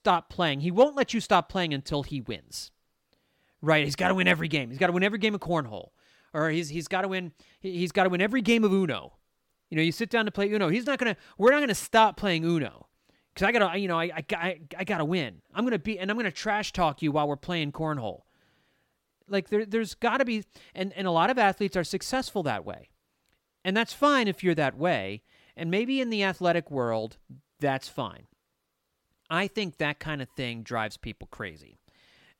playing he won't let you stop playing until he wins right he's got to win every game he's got to win every game of cornhole or he's, he's got to win he's got to win every game of uno you know you sit down to play uno he's not gonna we're not gonna stop playing uno because i gotta you know I, I, I gotta win i'm gonna be and i'm gonna trash talk you while we're playing cornhole like there, there's gotta be and, and a lot of athletes are successful that way and that's fine if you're that way and maybe in the athletic world that's fine i think that kind of thing drives people crazy